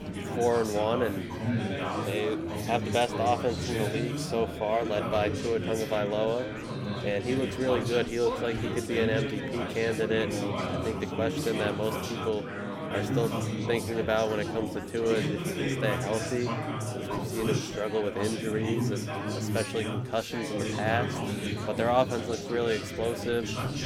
four and one and they have the best offense in the league so far led by Tua Tungavailoa. And he looks really good. He looks like he could be an MVP candidate. I think the question that most people are still thinking about when it comes to Tua is if he can stay healthy, since we've seen him struggle with injuries and especially concussions in the past. But their offense looks really explosive.